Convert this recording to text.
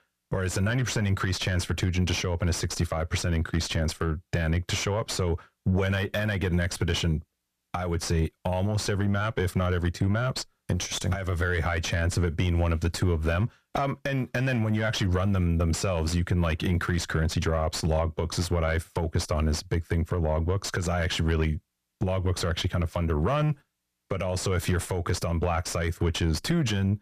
or it's a 90% increased chance for Tujin to show up and a 65% increased chance for Danig to show up. So when I and I get an expedition, I would say almost every map, if not every two maps. Interesting. I have a very high chance of it being one of the two of them um and and then when you actually run them themselves you can like increase currency drops logbooks is what i focused on is a big thing for logbooks cuz i actually really logbooks are actually kind of fun to run but also if you're focused on black scythe which is tujin